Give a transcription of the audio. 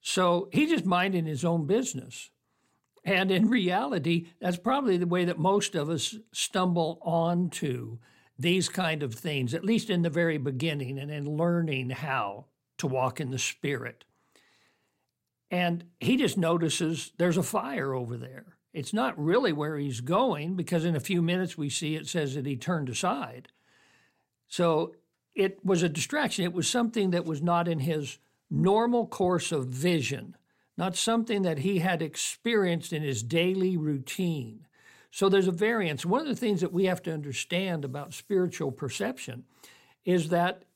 so he just minding his own business and in reality that's probably the way that most of us stumble onto these kind of things at least in the very beginning and in learning how to walk in the spirit and he just notices there's a fire over there it's not really where he's going because in a few minutes we see it says that he turned aside so it was a distraction it was something that was not in his normal course of vision not something that he had experienced in his daily routine so, there's a variance. One of the things that we have to understand about spiritual perception is that